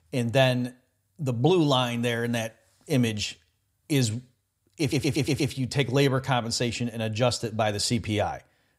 And then the blue line there in that image is if you take labor compensation and adjust it by the CPI.